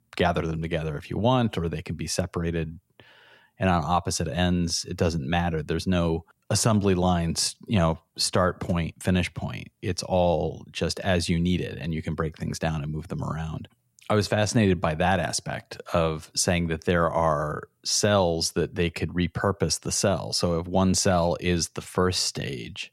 gather them together if you want, or they can be separated and on opposite ends. It doesn't matter. There's no assembly lines, you know, start point, finish point. It's all just as you need it, and you can break things down and move them around. I was fascinated by that aspect of saying that there are cells that they could repurpose the cell. So if one cell is the first stage,